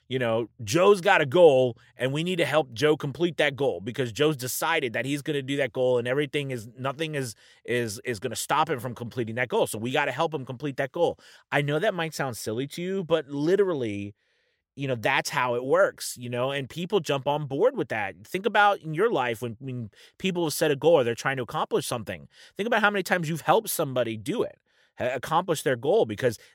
You know, Joe's got a goal and we need to help Joe complete that goal because Joe's decided that he's going to do that goal and everything is nothing is is is going to stop him from completing that goal. So we got to help him complete that goal. I know that might sound silly to you, but literally you know that's how it works. You know, and people jump on board with that. Think about in your life when, when people have set a goal or they're trying to accomplish something. Think about how many times you've helped somebody do it, ha- accomplish their goal because